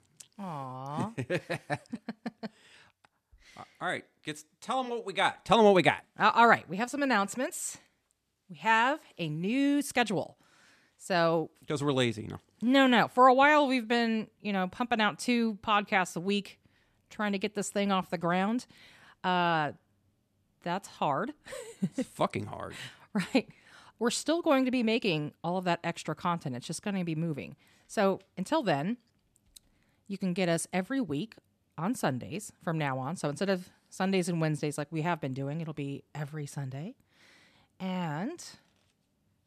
All right, tell them what we got. Tell them what we got. All right, we have some announcements. We have a new schedule. So because we're lazy, you know. no, no, for a while we've been you know pumping out two podcasts a week. Trying to get this thing off the ground. Uh, that's hard. it's fucking hard. Right. We're still going to be making all of that extra content. It's just going to be moving. So until then, you can get us every week on Sundays from now on. So instead of Sundays and Wednesdays like we have been doing, it'll be every Sunday and